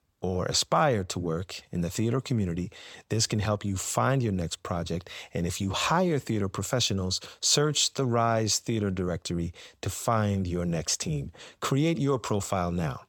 or aspire to work in the theater community, this can help you find your next project. And if you hire theater professionals, search the Rise Theater directory to find your next team. Create your profile now